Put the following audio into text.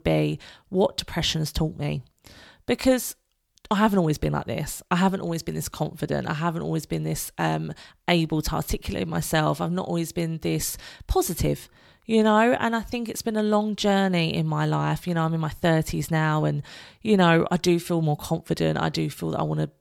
be what depression has taught me. Because I haven't always been like this. I haven't always been this confident. I haven't always been this um able to articulate myself. I've not always been this positive, you know? And I think it's been a long journey in my life. You know, I'm in my thirties now and you know, I do feel more confident. I do feel that I want to